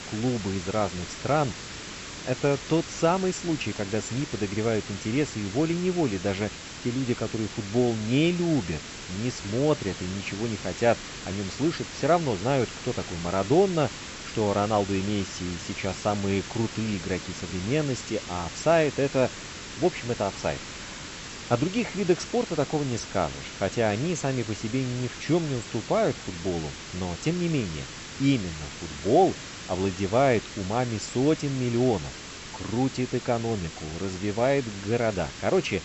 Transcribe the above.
клубы из разных стран – это тот самый случай, когда СМИ подогревают интересы и волей-неволей даже те люди, которые футбол не любят, не смотрят и ничего не хотят о нем слышать, все равно знают, кто такой Марадонна, что Роналду и Месси сейчас самые крутые игроки современности, а офсайт это, в общем, это офсайт. О других видах спорта такого не скажешь, хотя они сами по себе ни в чем не уступают футболу, но тем не менее... Именно футбол овладевает умами сотен миллионов, крутит экономику, развивает города. Короче,